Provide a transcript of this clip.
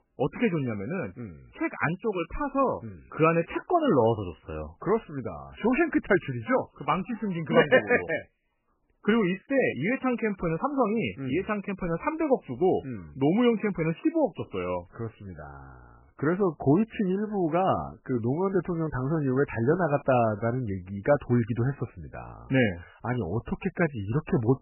어떻게 줬냐면은 음. 책 안쪽을 파서 음. 그 안에 채권을 넣어서 줬어요. 그렇습니다. 쇼생크탈출이죠. 그 망치 숨긴 그 방법으로. 네. 그리고 이때, 이해창 캠프에는 삼성이, 음. 이해창 캠프에는 300억 주고, 음. 노무현 캠프에는 15억 줬어요. 그렇습니다. 그래서 고위층 일부가, 그, 노무현 대통령 당선 이후에 잘려나갔다라는 얘기가 돌기도 했었습니다. 네. 아니, 어떻게까지 이렇게 못